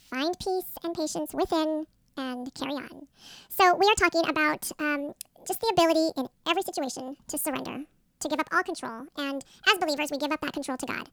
find peace and patience within. And carry on. So, we are talking about um, just the ability in every situation to surrender, to give up all control. And as believers, we give up that control to God.